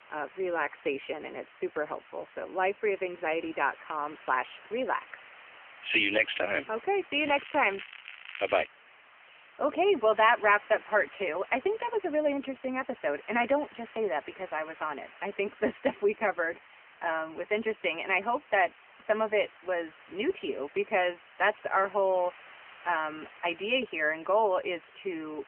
uh, relaxation, and it's super helpful. So com slash relax. See you next time. Okay, see you next time. Bye-bye. Okay, well, that wraps up part two. I think that was a really interesting episode. And I don't just say that because I was on it. I think the stuff we covered um, was interesting. And I hope that some of it was new to you because that's our whole um, idea here and goal is to